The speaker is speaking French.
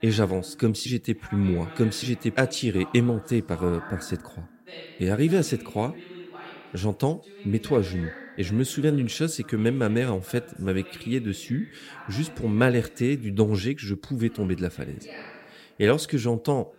et j'avance comme si j'étais plus moi comme si j'étais attiré aimanté par euh, par cette croix. Et arrivé à cette croix j'entends mets-toi à genoux. Et je me souviens d'une chose, c'est que même ma mère, en fait, m'avait crié dessus juste pour m'alerter du danger que je pouvais tomber de la falaise. Et lorsque j'entends